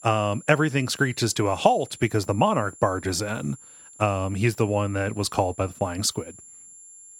everything screeches to a halt because the monarch barges in um he's the one that was called by the flying squid